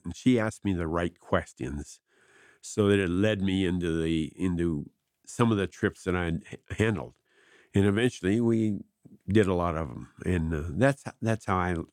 and she asked me the right questions, so that it led me into the into some of the trips that I handled, and eventually we. Did a lot of them. And uh, that's, that's how I